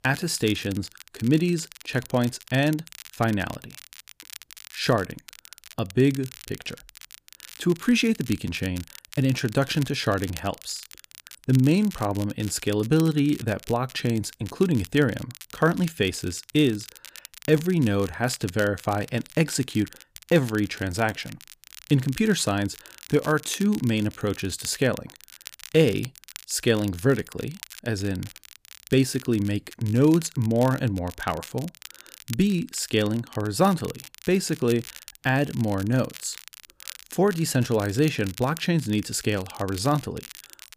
attestations, committees, checkpoints, and finality. Sharding, a big picture. To appreciate the beacon chain, an introduction to sharding helps. The main problem in scalability that blockchains including Ethereum currently faces is every node has to verify and execute every transaction. In computer science, there are two main approaches to scaling. A, scaling vertically, as in basically make nodes more and more powerful. B, scaling horizontally, basically add more nodes. For decentralization, blockchains need to scale horizontally.